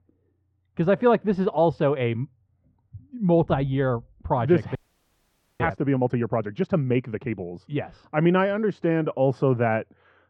Because I feel like this is also a multi-year project. This has have. to be a multi-year project just to make the cables. Yes. I mean, I understand also that